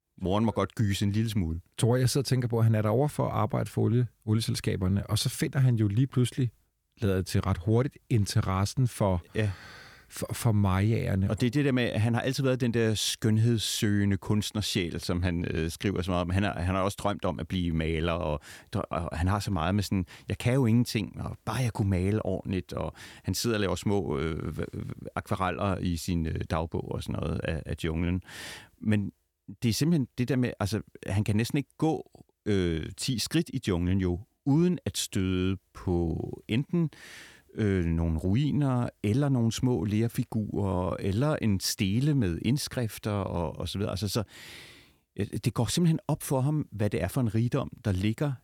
moren må godt gyse en lille smule. Jeg tror jeg sidder og tænker på, at han er derover for at arbejde for olie, olieselskaberne, og så finder han jo lige pludselig lavet til ret hurtigt interessen for, ja. for, for mig Og det er det der med, at han har altid været den der skønhedssøgende kunstnersjæl, som han øh, skriver så meget om, men han har, han har også drømt om at blive maler, og, og han har så meget med sådan, jeg kan jo ingenting, og bare jeg kunne male ordentligt, og han sidder og laver små øh, akvareller i sin øh, dagbog og sådan noget af, af junglen. Men det er simpelthen det der med, altså han kan næsten ikke gå øh, 10 skridt i junglen jo. Uden at støde på enten øh, nogle ruiner, eller nogle små lærefigurer eller en stele med indskrifter og, og så videre, altså, så øh, det går simpelthen op for ham, hvad det er for en rigdom, der ligger